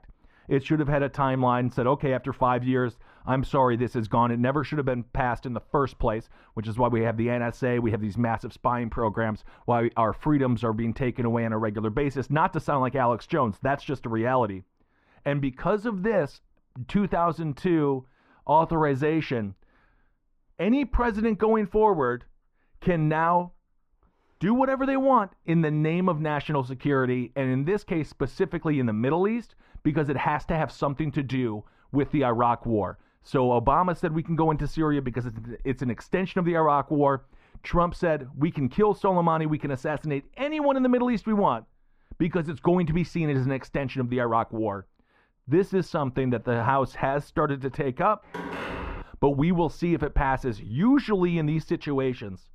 it should have had a timeline and said, okay, after five years, I'm sorry, this is gone. It never should have been passed in the first place, which is why we have the NSA, we have these massive spying programs, why our freedoms are being taken away on a regular basis. Not to sound like Alex Jones, that's just a reality. And because of this 2002 authorization, any president going forward can now. Do whatever they want in the name of national security. And in this case, specifically in the Middle East, because it has to have something to do with the Iraq war. So Obama said we can go into Syria because it's, it's an extension of the Iraq war. Trump said we can kill Soleimani. We can assassinate anyone in the Middle East we want because it's going to be seen as an extension of the Iraq war. This is something that the House has started to take up, but we will see if it passes. Usually in these situations,